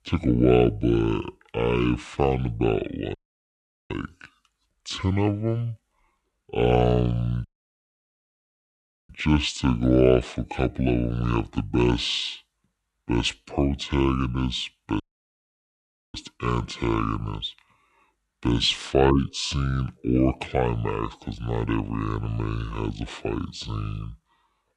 took a while, but I found about like ten of them. Um, just to go off a couple of them, we have the best best protagonist, best antagonist, best fight scene or climax, because not every anime has a fight scene.